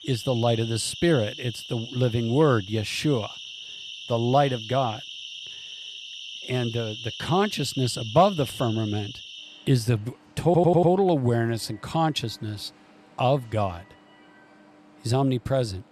is the light of the spirit it's the living word yeshua the light of god and the the consciousness above the firmament is the total awareness and consciousness of god he's omnipresent